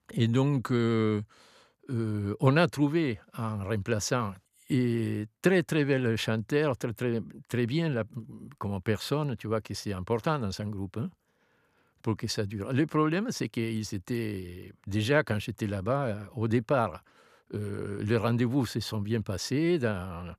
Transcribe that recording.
Et donc, euh, euh, on a trouvé un remplaçant et très, très belle chanteur, très, très, très bien, la, comme personne, tu vois, que c'est important dans un groupe. Hein pour que ça dure. Le problème, c'est qu'ils étaient... Déjà, quand j'étais là-bas, au départ, euh, les rendez-vous se sont bien passés dans le